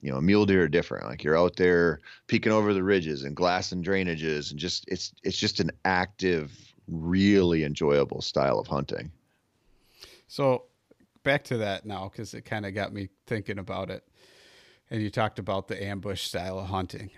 you know mule deer are different like you're out there peeking over the ridges and glass and drainages and just it's it's just an active really enjoyable style of hunting so back to that now cuz it kind of got me thinking about it and you talked about the ambush style of hunting